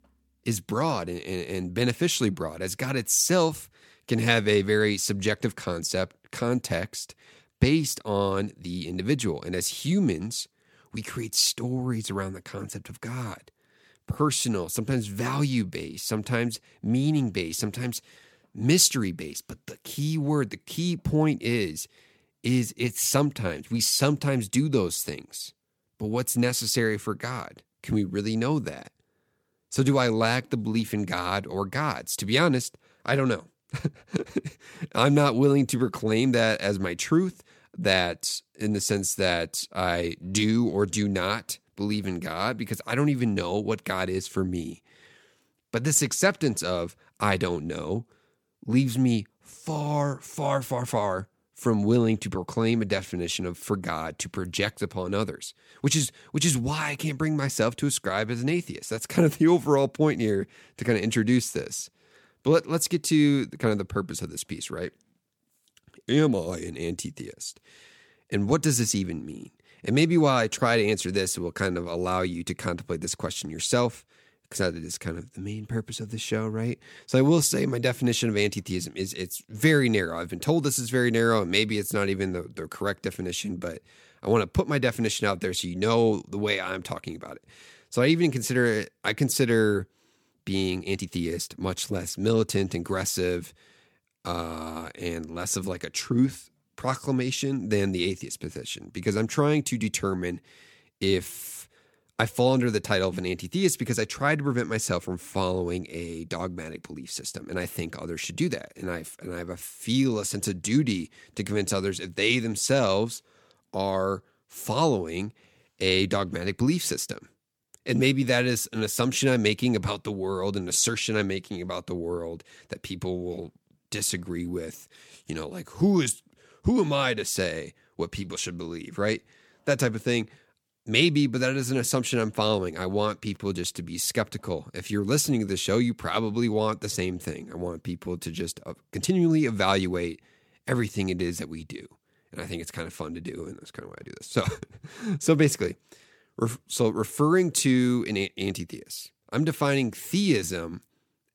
is broad and, and, and beneficially broad as god itself can have a very subjective concept context based on the individual and as humans we create stories around the concept of God, personal, sometimes value based, sometimes meaning based, sometimes mystery based. But the key word, the key point is, is it's sometimes, we sometimes do those things. But what's necessary for God? Can we really know that? So, do I lack the belief in God or gods? To be honest, I don't know. I'm not willing to proclaim that as my truth that in the sense that i do or do not believe in god because i don't even know what god is for me but this acceptance of i don't know leaves me far far far far from willing to proclaim a definition of for god to project upon others which is which is why i can't bring myself to ascribe as an atheist that's kind of the overall point here to kind of introduce this but let, let's get to the kind of the purpose of this piece right Am I an antitheist? And what does this even mean? And maybe while I try to answer this, it will kind of allow you to contemplate this question yourself, because that is kind of the main purpose of the show, right? So I will say my definition of antitheism is it's very narrow. I've been told this is very narrow, and maybe it's not even the, the correct definition, but I want to put my definition out there so you know the way I'm talking about it. So I even consider it I consider being anti-theist much less militant, aggressive. Uh, and less of like a truth proclamation than the atheist position, because I'm trying to determine if I fall under the title of an anti-theist, because I try to prevent myself from following a dogmatic belief system, and I think others should do that. And I and I have a feel, a sense of duty to convince others if they themselves are following a dogmatic belief system, and maybe that is an assumption I'm making about the world, an assertion I'm making about the world that people will. Disagree with, you know, like who is who am I to say what people should believe, right? That type of thing. Maybe, but that is an assumption I'm following. I want people just to be skeptical. If you're listening to the show, you probably want the same thing. I want people to just continually evaluate everything it is that we do. And I think it's kind of fun to do. And that's kind of why I do this. So, so basically, so referring to an antitheist, I'm defining theism